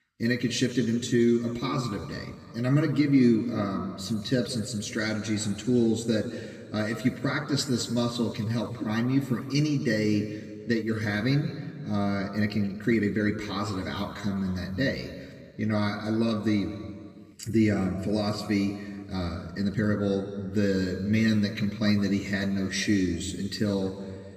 and it could shift it into a positive day. And I'm going to give you um, some tips and some strategies and tools that, uh, if you practice this muscle, it can help prime you for any day that you're having. Uh, and it can create a very positive outcome in that day. You know, I, I love the the um, philosophy uh, in the parable: the man that complained that he had no shoes until